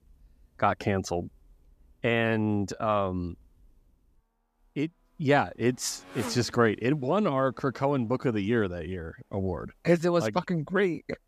got canceled, and um, it yeah, it's it's just great. It won our Kirk Cohen Book of the Year that year award because it was like, fucking great.